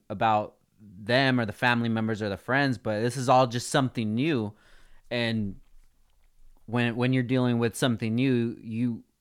about them or the family members or the friends but this is all just something new and when when you're dealing with something new you